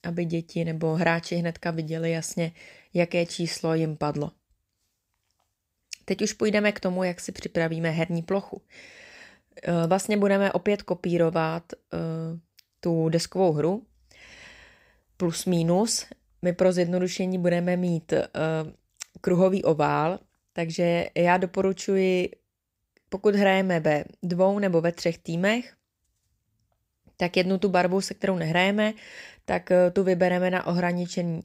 aby děti nebo hráči hnedka viděli jasně, jaké číslo jim padlo. Teď už půjdeme k tomu, jak si připravíme herní plochu. Vlastně budeme opět kopírovat tu deskovou hru, Plus minus. My pro zjednodušení budeme mít uh, kruhový ovál, takže já doporučuji, pokud hrajeme ve dvou nebo ve třech týmech, tak jednu tu barvu, se kterou nehrajeme, tak tu vybereme na ohraničení,